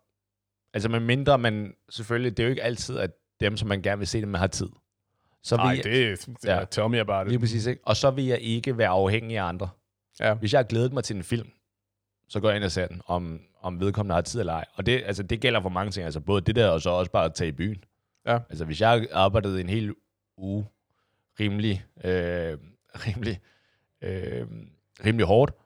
man mindre, man selvfølgelig, det er jo ikke altid, at dem, som man gerne vil se, dem man har tid. Så ej, jeg, det, det ja, er tør bare det. Lige præcis, ikke? Og så vil jeg ikke være afhængig af andre. Ja. Hvis jeg har glædet mig til en film, så går jeg ind og ser den, om, om vedkommende har tid eller ej. Og det, altså, det gælder for mange ting. Altså, både det der, og så også bare at tage i byen. Ja. Altså, hvis jeg har arbejdet en hel uge rimelig, øh, rimelig, øh, rimelig hårdt,